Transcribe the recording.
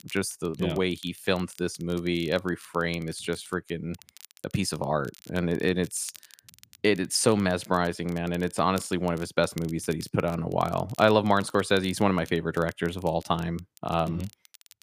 just the, the yeah. way he filmed this movie every frame is just freaking a piece of art and it, it, it's it's it's so mesmerizing man and it's honestly one of his best movies that he's put out in a while i love martin scorsese he's one of my favorite directors of all time um